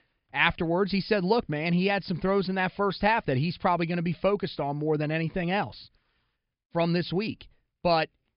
afterwards he said look man he had some throws in that first half that he's probably going to be focused on more than anything else from this week but